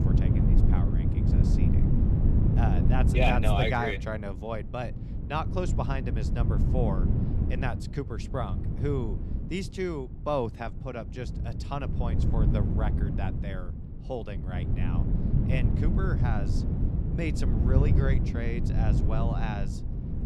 we're taking these power rankings as seeding. Uh that's yeah, that's no, the guy I'm trying to avoid. But not close behind him is number four, and that's Cooper Sprunk, who these two both have put up just a ton of points for the record that they're holding right now. And Cooper has made some really great trades as well as